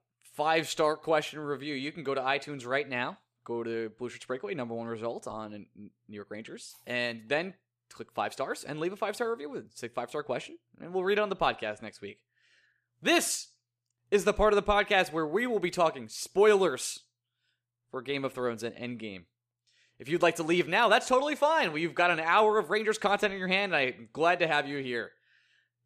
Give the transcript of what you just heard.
five-star question review, you can go to iTunes right now, go to Blue Shirts Breakaway, number one result on New York Rangers, and then click five stars and leave a five-star review with a five-star question. And we'll read it on the podcast next week. This is the part of the podcast where we will be talking spoilers for Game of Thrones and Endgame. If you'd like to leave now, that's totally fine. We've got an hour of Rangers content in your hand. And I'm glad to have you here.